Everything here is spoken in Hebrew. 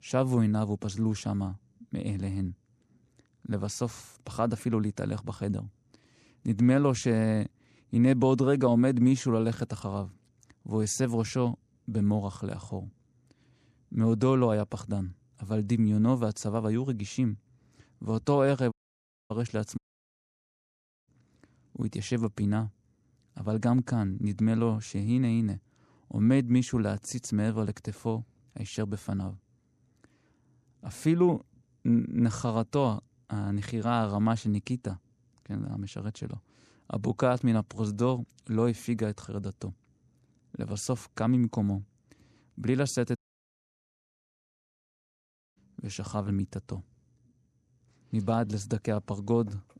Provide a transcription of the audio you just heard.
שבו עיניו ופזלו שמה, מאליהן. לבסוף פחד אפילו להתהלך בחדר. נדמה לו שהנה בעוד רגע עומד מישהו ללכת אחריו. והוא הסב ראשו. במורח לאחור. מעודו לא היה פחדן, אבל דמיונו והצבב היו רגישים, ואותו ערב לפרש לעצמו הוא התיישב בפינה, אבל גם כאן נדמה לו שהנה הנה, עומד מישהו להציץ מעבר לכתפו הישר בפניו. אפילו נ- נחרתו, הנחירה הרמה של ניקיטה, כן, המשרת שלו, הבוקעת מן הפרוזדור, לא הפיגה את חרדתו. לבסוף קם ממקומו, בלי לשאת את ושכב למיטתו. מבעד לסדקי הפרגוד,